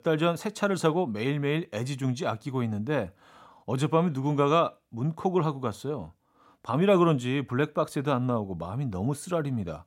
차를 사고 매일매일 애지중지 아끼고 있는데 어젯밤에 누군가가 문콕을 하고 갔어요 밤이라 그런지 블랙박스에도 안 나오고 마음이 너무 쓰라립니다